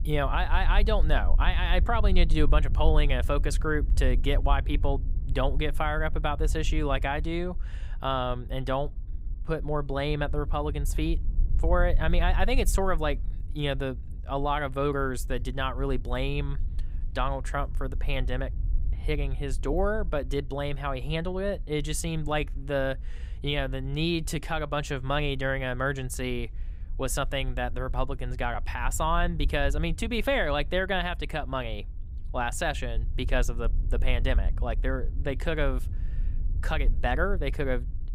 you know, I I, I don't know. I, I probably need to do a bunch of polling and a focus group to get why people don't get fired up about this issue like I do, um, and don't put more blame at the Republicans' feet for it. I mean, I, I think it's sort of like, you know, the a lot of voters that did not really blame Donald Trump for the pandemic hitting his door but did blame how he handled it it just seemed like the you know the need to cut a bunch of money during an emergency was something that the republicans got a pass on because i mean to be fair like they're going to have to cut money last session because of the the pandemic like they're they could have cut it better they could